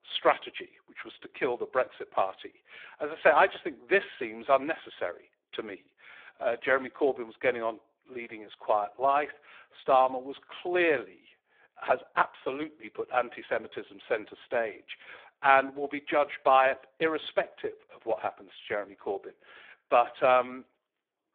strategy, which was to kill the Brexit Party. As I say, I just think this seems unnecessary to me. Uh, Jeremy Corbyn was getting on leading his quiet life, Starmer was clearly, has absolutely put anti Semitism centre stage. And will be judged by it, irrespective of what happens to Jeremy Corbyn. But um,